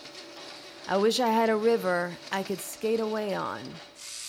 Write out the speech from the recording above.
I wish I had a river I could skate away on.